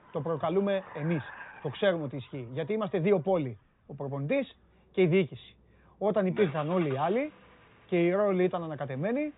το προκαλούμε εμεί. Το ξέρουμε ότι ισχύει. Γιατί είμαστε δύο πόλοι. Ο προπονητή και η διοίκηση. Όταν υπήρχαν ναι. όλοι οι άλλοι και οι ρόλοι ήταν ανακατεμένοι,